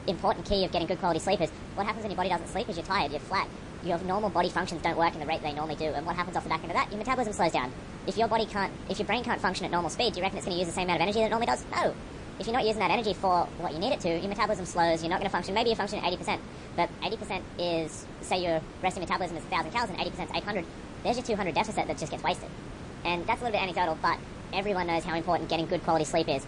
important key of getting good quality sleep is what happens when your body doesn't sleep is you're tired you're flat your normal body functions don't work in the rate they normally do and what happens off the back end of that your metabolism slows down if your body can't, if your brain can't function at normal speed, do you reckon it's going to use the same amount of energy that it normally does? No. If you're not using that energy for what you need it to, your metabolism slows, you're not going to function. Maybe you function at 80%, but 80% is, say, your resting metabolism is 1,000 calories and 80% is 800. There's your 200 deficit that just gets wasted. And that's a little bit anecdotal, but Everyone knows how important getting good quality sleep is.